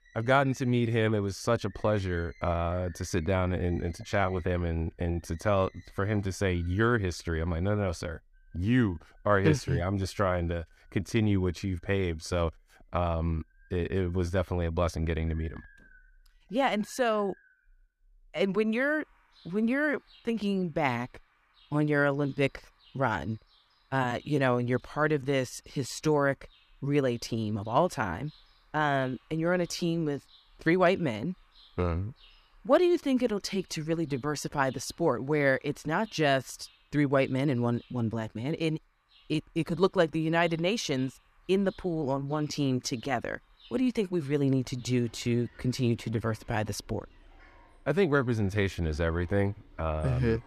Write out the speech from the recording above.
i've gotten to meet him it was such a pleasure uh, to sit down and, and to chat with him and, and to tell for him to say your history i'm like no, no no sir you are history i'm just trying to continue what you've paved so um, it, it was definitely a blessing getting to meet him yeah and so and when you're when you're thinking back on your olympic run uh, you know and you're part of this historic relay team of all time um, and you're on a team with three white men. Uh-huh. What do you think it'll take to really diversify the sport, where it's not just three white men and one one black man, and it it could look like the United Nations in the pool on one team together? What do you think we really need to do to continue to diversify the sport? i think representation is everything